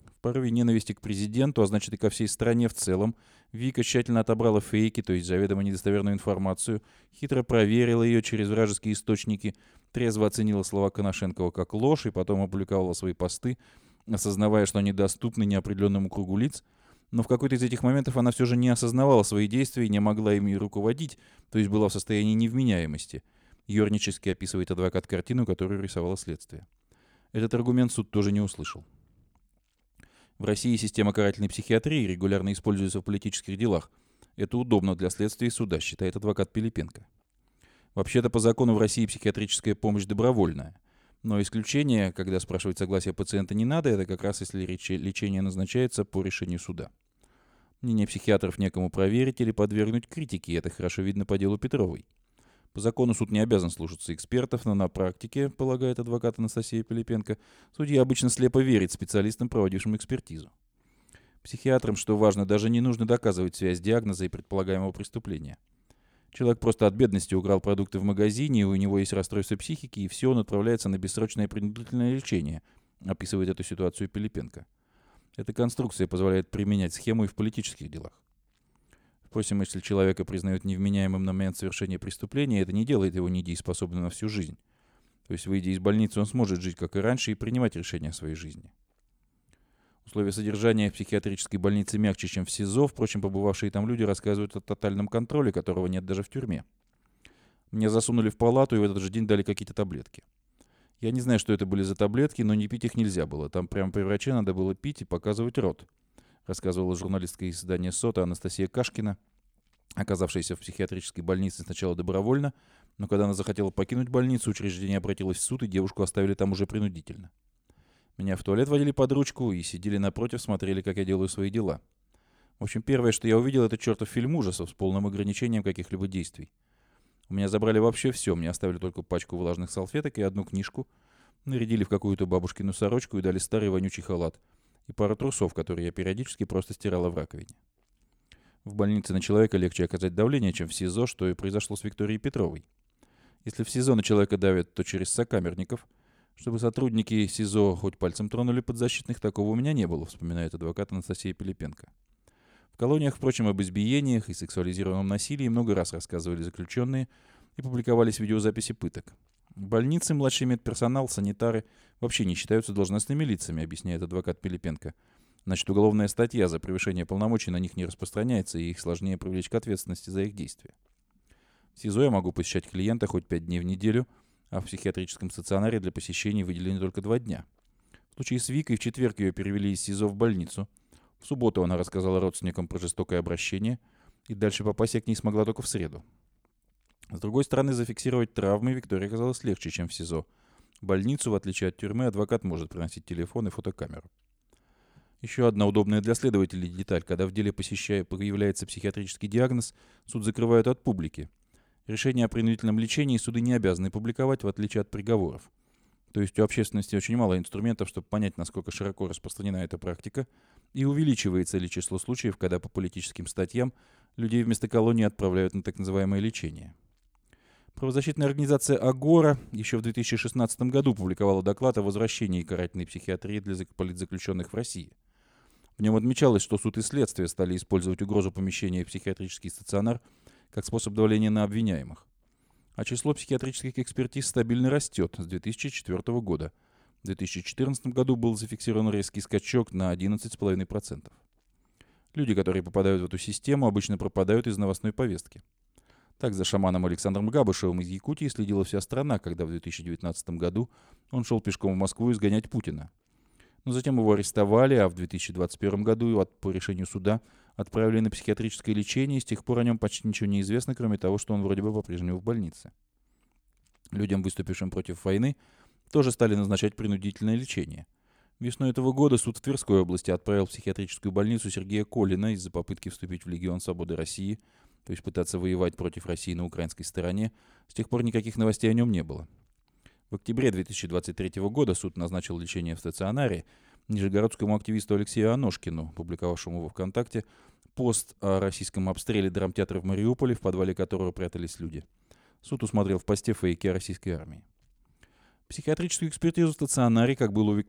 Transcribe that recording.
В порыве ненависти к президенту, а значит и ко всей стране в целом, Вика тщательно отобрала фейки, то есть заведомо недостоверную информацию, хитро проверила ее через вражеские источники, трезво оценила слова Коношенкова как ложь и потом опубликовала свои посты, осознавая, что они доступны неопределенному кругу лиц, но в какой-то из этих моментов она все же не осознавала свои действия и не могла ими руководить, то есть была в состоянии невменяемости. Юрнически описывает адвокат картину, которую рисовала следствие. Этот аргумент суд тоже не услышал. В России система карательной психиатрии регулярно используется в политических делах. Это удобно для следствия и суда, считает адвокат Пилипенко. Вообще-то по закону в России психиатрическая помощь добровольная. Но исключение, когда спрашивать согласие пациента не надо, это как раз если лечение назначается по решению суда. Мнение психиатров некому проверить или подвергнуть критике, это хорошо видно по делу Петровой. По закону суд не обязан слушаться экспертов, но на практике, полагает адвокат Анастасия Пилипенко, судьи обычно слепо верят специалистам, проводившим экспертизу. Психиатрам, что важно, даже не нужно доказывать связь диагноза и предполагаемого преступления. Человек просто от бедности украл продукты в магазине, у него есть расстройство психики, и все, он отправляется на бессрочное принудительное лечение, описывает эту ситуацию Пилипенко. Эта конструкция позволяет применять схему и в политических делах. Впрочем, если человека признают невменяемым на момент совершения преступления, это не делает его недееспособным на всю жизнь. То есть, выйдя из больницы, он сможет жить, как и раньше, и принимать решения о своей жизни. Условия содержания в психиатрической больнице мягче, чем в СИЗО. Впрочем, побывавшие там люди рассказывают о тотальном контроле, которого нет даже в тюрьме. Меня засунули в палату и в этот же день дали какие-то таблетки. Я не знаю, что это были за таблетки, но не пить их нельзя было. Там прямо при враче надо было пить и показывать рот. Рассказывала журналистка из здания СОТа Анастасия Кашкина, оказавшаяся в психиатрической больнице сначала добровольно, но когда она захотела покинуть больницу, учреждение обратилось в суд и девушку оставили там уже принудительно. Меня в туалет водили под ручку и сидели напротив, смотрели, как я делаю свои дела. В общем, первое, что я увидел, это чертов фильм ужасов с полным ограничением каких-либо действий. У меня забрали вообще все. Мне оставили только пачку влажных салфеток и одну книжку, нарядили в какую-то бабушкину сорочку и дали старый вонючий халат и пара трусов, которые я периодически просто стирала в раковине. В больнице на человека легче оказать давление, чем в СИЗО, что и произошло с Викторией Петровой. Если в СИЗО на человека давят, то через сокамерников. Чтобы сотрудники СИЗО хоть пальцем тронули подзащитных, такого у меня не было, вспоминает адвокат Анастасия Пилипенко. В колониях, впрочем, об избиениях и сексуализированном насилии много раз рассказывали заключенные и публиковались видеозаписи пыток. Больницы, младший медперсонал, санитары вообще не считаются должностными лицами, объясняет адвокат Пилипенко. Значит, уголовная статья за превышение полномочий на них не распространяется, и их сложнее привлечь к ответственности за их действия. В СИЗО я могу посещать клиента хоть пять дней в неделю, а в психиатрическом стационаре для посещения выделены только два дня. В случае с Викой в четверг ее перевели из СИЗО в больницу. В субботу она рассказала родственникам про жестокое обращение, и дальше попасть я к ней смогла только в среду. С другой стороны, зафиксировать травмы Виктория казалось легче, чем в СИЗО. В больницу, в отличие от тюрьмы, адвокат может приносить телефон и фотокамеру. Еще одна удобная для следователей деталь. Когда в деле посещая, появляется психиатрический диагноз, суд закрывают от публики. Решение о принудительном лечении суды не обязаны публиковать, в отличие от приговоров. То есть у общественности очень мало инструментов, чтобы понять, насколько широко распространена эта практика, и увеличивается ли число случаев, когда по политическим статьям людей вместо колонии отправляют на так называемое лечение. Правозащитная организация «Агора» еще в 2016 году публиковала доклад о возвращении карательной психиатрии для политзаключенных в России. В нем отмечалось, что суд и следствие стали использовать угрозу помещения в психиатрический стационар как способ давления на обвиняемых. А число психиатрических экспертиз стабильно растет с 2004 года. В 2014 году был зафиксирован резкий скачок на 11,5%. Люди, которые попадают в эту систему, обычно пропадают из новостной повестки. Так за шаманом Александром Габышевым из Якутии следила вся страна, когда в 2019 году он шел пешком в Москву изгонять Путина. Но затем его арестовали, а в 2021 году его по решению суда отправили на психиатрическое лечение, и с тех пор о нем почти ничего не известно, кроме того, что он вроде бы по-прежнему в больнице. Людям, выступившим против войны, тоже стали назначать принудительное лечение. Весной этого года суд в Тверской области отправил в психиатрическую больницу Сергея Колина из-за попытки вступить в Легион свободы России то есть пытаться воевать против России на украинской стороне, с тех пор никаких новостей о нем не было. В октябре 2023 года суд назначил лечение в стационаре нижегородскому активисту Алексею Аношкину, публиковавшему во ВКонтакте пост о российском обстреле драмтеатра в Мариуполе, в подвале которого прятались люди. Суд усмотрел в посте фейки о российской армии. Психиатрическую экспертизу в стационаре, как было у